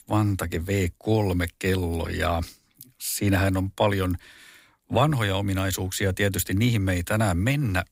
Vantakin V3-kello ja siinähän on paljon vanhoja ominaisuuksia. Tietysti niihin me ei tänään mennä.